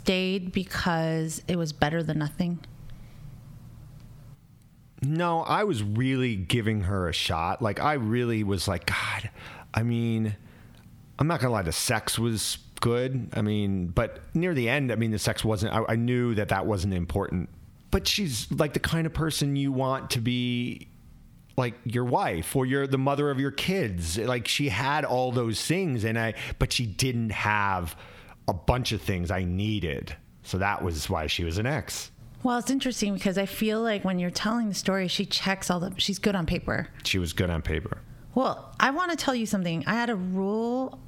because it was better than nothing? no, i was really giving her a shot. like, i really was like, god, i mean, i'm not going to lie, the sex was good. i mean, but near the end, i mean, the sex wasn't, I, I knew that that wasn't important. but she's like the kind of person you want to be, like your wife or your the mother of your kids, like she had all those things and i, but she didn't have. A bunch of things I needed. So that was why she was an ex. Well, it's interesting because I feel like when you're telling the story, she checks all the. She's good on paper. She was good on paper. Well, I want to tell you something. I had a rule